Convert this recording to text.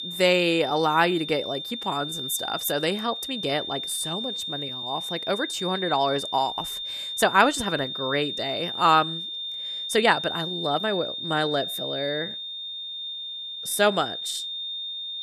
they allow you to get like coupons and stuff so they helped me get like so much money off like over $200 off so i was just having a great day um so yeah but i love my my lip filler so much